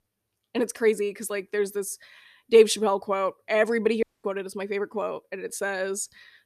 and it's crazy because like there's this dave chappelle quote everybody hears quote it's my favorite quote and it says